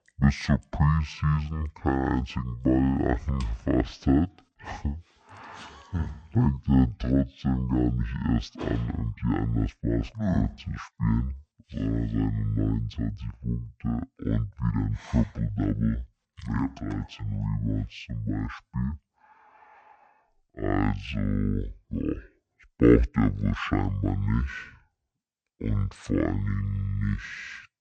bis zur Preseason keinen einzigen Ball angefasst hat, fängt er trotzdem gar nicht erst an, irgendwie anders Basketball Nö. zu spielen, sondern seine 29 Punkte und wieder ein Triple-Double mit yep. 13 Rebounds zum Beispiel. Also, ja, das braucht er wohl scheinbar nicht und vor allen Dingen nicht